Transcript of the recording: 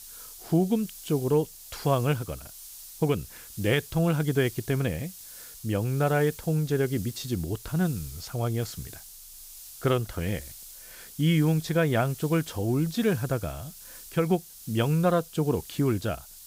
후금 쪽으로 투항을 하거나 혹은 내통을 하기도 했기 때문에 명나라의 통제력이 미치지 못하는 상황이었습니다. 그런 터에 이 유흥치가 양쪽을 저울질을 하다가 결국 명나라 쪽으로 기울자